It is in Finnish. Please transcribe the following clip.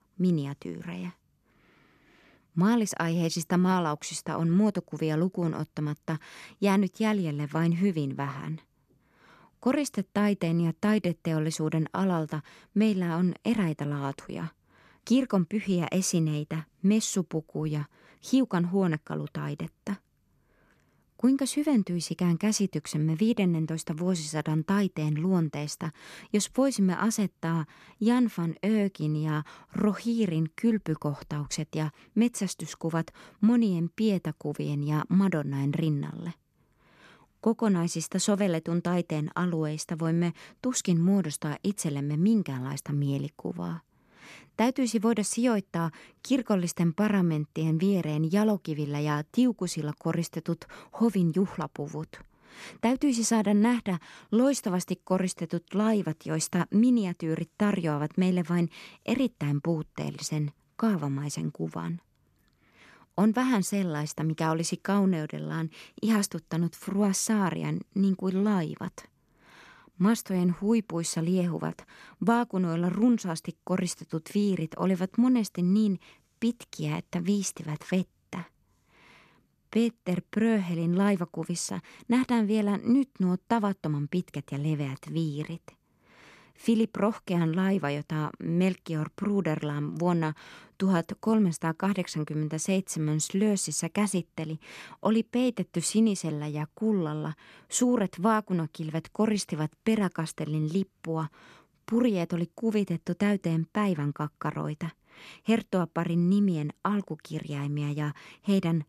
miniatyyrejä. Maalisaiheisista maalauksista on muotokuvia lukuun ottamatta jäänyt jäljelle vain hyvin vähän. Koristetaiteen ja taideteollisuuden alalta meillä on eräitä laatuja, kirkon pyhiä esineitä, messupukuja, hiukan huonekalutaidetta. Kuinka syventyisikään käsityksemme 15. vuosisadan taiteen luonteesta, jos voisimme asettaa Jan Öökin ja Rohirin kylpykohtaukset ja metsästyskuvat monien pietakuvien ja Madonnain rinnalle? Kokonaisista sovelletun taiteen alueista voimme tuskin muodostaa itsellemme minkäänlaista mielikuvaa täytyisi voida sijoittaa kirkollisten paramenttien viereen jalokivillä ja tiukusilla koristetut hovin juhlapuvut. Täytyisi saada nähdä loistavasti koristetut laivat, joista miniatyyrit tarjoavat meille vain erittäin puutteellisen kaavamaisen kuvan. On vähän sellaista, mikä olisi kauneudellaan ihastuttanut Saarian niin kuin laivat. Mastojen huipuissa liehuvat, vaakunoilla runsaasti koristetut viirit olivat monesti niin pitkiä, että viistivät vettä. Peter Pröhelin laivakuvissa nähdään vielä nyt nuo tavattoman pitkät ja leveät viirit. Filip Rohkean laiva, jota Melchior Bruderlam vuonna 1387 Slössissä käsitteli, oli peitetty sinisellä ja kullalla. Suuret vaakunakilvet koristivat peräkastelin lippua. Purjeet oli kuvitettu täyteen päivän kakkaroita. parin nimien alkukirjaimia ja heidän